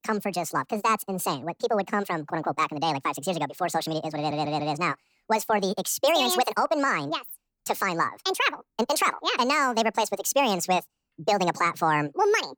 Come for just love, because that's insane. What people would come from "quote unquote" back in the day, like five, six years ago, before social media is what it is now, was for the experience, experience. with an open mind. Yes, to find love and travel and and travel. Yeah, and now they've replaced with experience with building a platform. Well, money,